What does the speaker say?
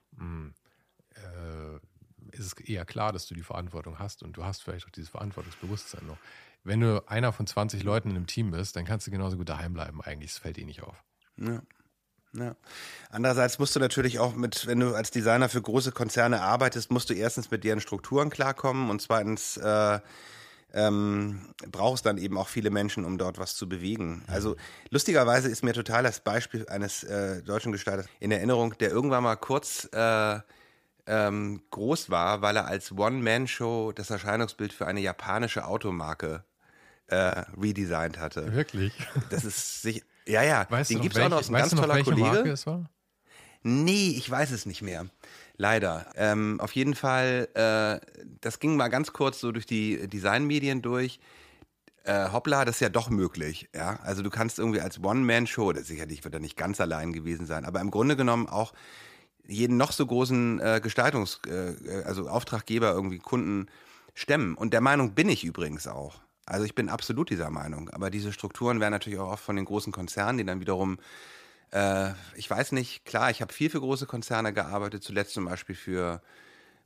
mh, äh, ist es eher klar, dass du die Verantwortung hast und du hast vielleicht auch dieses Verantwortungsbewusstsein noch. Wenn du einer von 20 Leuten in einem Team bist, dann kannst du genauso gut daheim bleiben, eigentlich. Das fällt eh nicht auf. Ja. ja. Andererseits musst du natürlich auch mit, wenn du als Designer für große Konzerne arbeitest, musst du erstens mit deren Strukturen klarkommen und zweitens. Äh, ähm, braucht es dann eben auch viele Menschen, um dort was zu bewegen. Mhm. Also, lustigerweise ist mir total das Beispiel eines äh, deutschen Gestalters in Erinnerung, der irgendwann mal kurz äh, ähm, groß war, weil er als One-Man Show das Erscheinungsbild für eine japanische Automarke äh, redesigned hatte. Wirklich? Das ist sich, ja, ja. sich gibt es auch noch. Welche, ein weißt ganz du noch toller Kollege. Marke war? Nee, ich weiß es nicht mehr. Leider. Ähm, Auf jeden Fall. äh, Das ging mal ganz kurz so durch die Designmedien durch. Äh, Hoppla, das ist ja doch möglich. Ja, also du kannst irgendwie als One-Man-Show. Sicherlich wird er nicht ganz allein gewesen sein. Aber im Grunde genommen auch jeden noch so großen äh, Gestaltungs, äh, also Auftraggeber irgendwie Kunden stemmen. Und der Meinung bin ich übrigens auch. Also ich bin absolut dieser Meinung. Aber diese Strukturen wären natürlich auch oft von den großen Konzernen, die dann wiederum Ich weiß nicht, klar, ich habe viel für große Konzerne gearbeitet, zuletzt zum Beispiel für